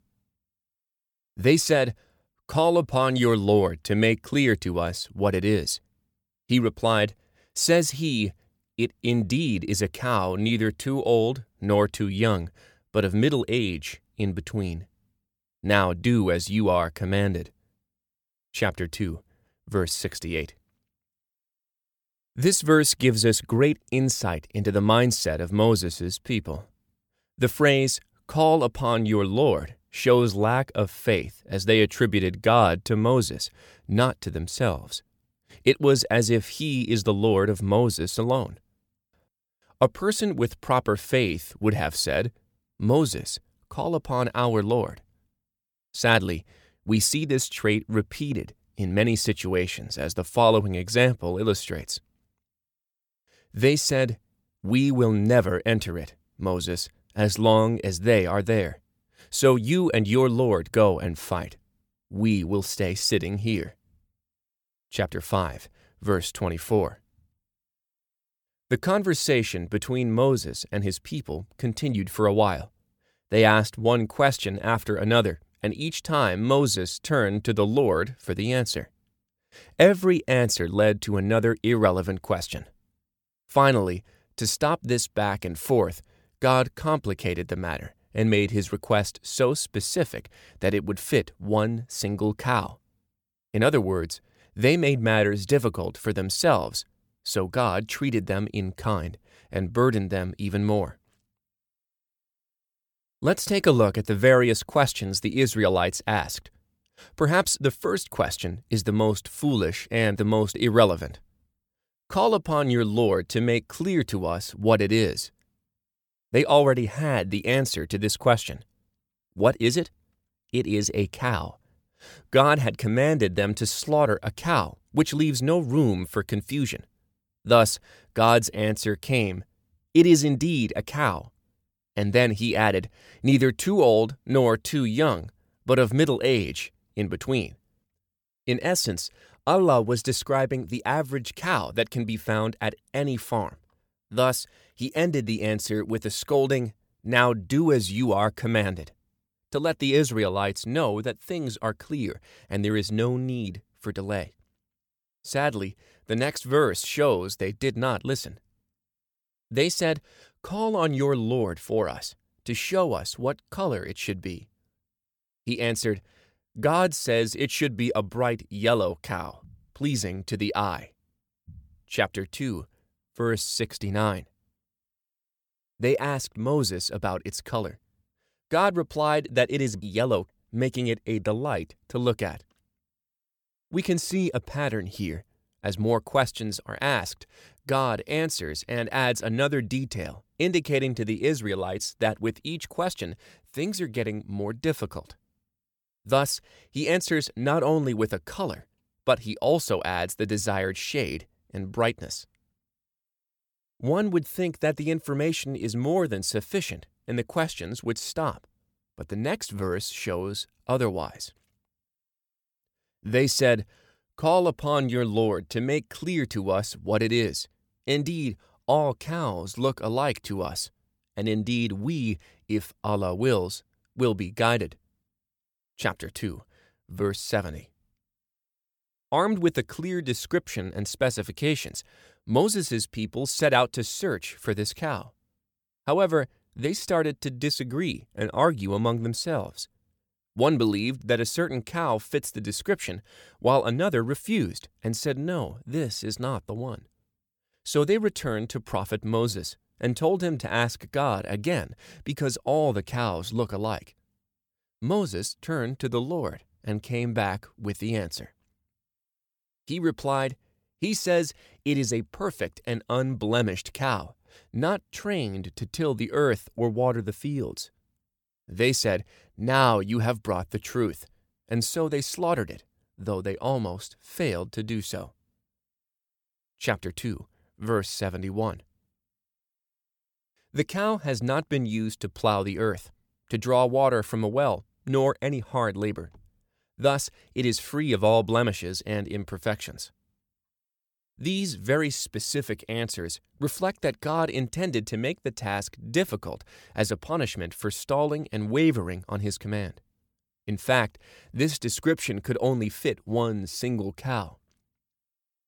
They said, Call upon your Lord to make clear to us what it is. He replied, Says he, It indeed is a cow neither too old nor too young, but of middle age in between. Now do as you are commanded. Chapter 2, verse 68. This verse gives us great insight into the mindset of Moses' people. The phrase, call upon your Lord, shows lack of faith as they attributed God to Moses, not to themselves. It was as if he is the Lord of Moses alone. A person with proper faith would have said, Moses, call upon our Lord. Sadly, we see this trait repeated in many situations as the following example illustrates. They said, We will never enter it, Moses, as long as they are there. So you and your Lord go and fight. We will stay sitting here. Chapter 5, verse 24. The conversation between Moses and his people continued for a while. They asked one question after another, and each time Moses turned to the Lord for the answer. Every answer led to another irrelevant question. Finally, to stop this back and forth, God complicated the matter and made his request so specific that it would fit one single cow. In other words, they made matters difficult for themselves, so God treated them in kind and burdened them even more. Let's take a look at the various questions the Israelites asked. Perhaps the first question is the most foolish and the most irrelevant. Call upon your Lord to make clear to us what it is. They already had the answer to this question. What is it? It is a cow. God had commanded them to slaughter a cow, which leaves no room for confusion. Thus, God's answer came, It is indeed a cow. And then he added, Neither too old nor too young, but of middle age in between. In essence, Allah was describing the average cow that can be found at any farm. Thus, he ended the answer with a scolding, Now do as you are commanded, to let the Israelites know that things are clear and there is no need for delay. Sadly, the next verse shows they did not listen. They said, Call on your Lord for us to show us what color it should be. He answered, God says it should be a bright yellow cow, pleasing to the eye. Chapter 2, verse 69. They asked Moses about its color. God replied that it is yellow, making it a delight to look at. We can see a pattern here. As more questions are asked, God answers and adds another detail, indicating to the Israelites that with each question, things are getting more difficult. Thus, he answers not only with a color, but he also adds the desired shade and brightness. One would think that the information is more than sufficient and the questions would stop, but the next verse shows otherwise. They said, Call upon your Lord to make clear to us what it is. Indeed, all cows look alike to us, and indeed, we, if Allah wills, will be guided. Chapter 2, verse 70. Armed with a clear description and specifications, Moses' people set out to search for this cow. However, they started to disagree and argue among themselves. One believed that a certain cow fits the description, while another refused and said, No, this is not the one. So they returned to Prophet Moses and told him to ask God again because all the cows look alike. Moses turned to the Lord and came back with the answer. He replied, He says it is a perfect and unblemished cow, not trained to till the earth or water the fields. They said, Now you have brought the truth, and so they slaughtered it, though they almost failed to do so. Chapter 2, verse 71 The cow has not been used to plow the earth, to draw water from a well, nor any hard labor. Thus, it is free of all blemishes and imperfections. These very specific answers reflect that God intended to make the task difficult as a punishment for stalling and wavering on His command. In fact, this description could only fit one single cow.